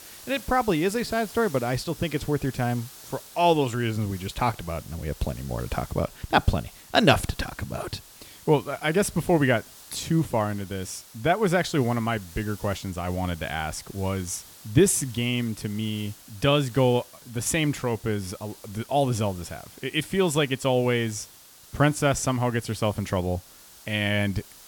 And it probably is a side story, but I still think it's worth your time for all those reasons we just talked about. And we have plenty more to talk about. Not plenty. Enough to talk about. Well, I guess before we got too far into this. That was actually one of my bigger questions I wanted to ask was this game to me does go the same trope as all the Zelda's have. It feels like it's always princess somehow gets herself in trouble and